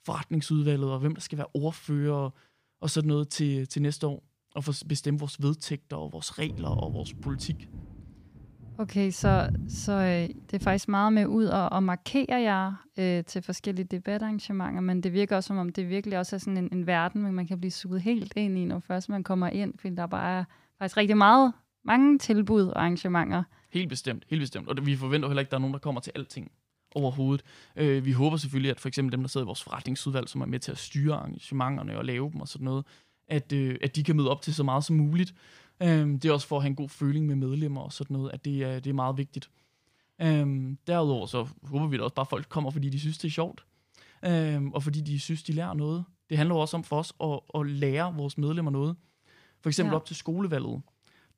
forretningsudvalget og hvem der skal være ordfører og sådan noget til, til næste år, og få bestemt vores vedtægter og vores regler og vores politik. Okay, så, så øh, det er faktisk meget med ud og, og markere jeg øh, til forskellige debatarrangementer, men det virker også som om, det virkelig også er sådan en, en verden, hvor man kan blive suget helt ind i, når først man kommer ind, fordi der bare er faktisk rigtig meget mange tilbud og arrangementer. Helt bestemt, helt bestemt. Og det, vi forventer heller ikke, at der er nogen, der kommer til alting overhovedet. Uh, vi håber selvfølgelig, at for eksempel dem, der sidder i vores forretningsudvalg, som er med til at styre arrangementerne og lave dem og sådan noget, at, uh, at de kan møde op til så meget som muligt. Um, det er også for at have en god føling med medlemmer og sådan noget, at det er, det er meget vigtigt. Um, derudover så håber vi da også bare, at folk kommer, fordi de synes, det er sjovt, um, og fordi de synes, de lærer noget. Det handler også om for os at, at lære vores medlemmer noget. For eksempel ja. op til skolevalget,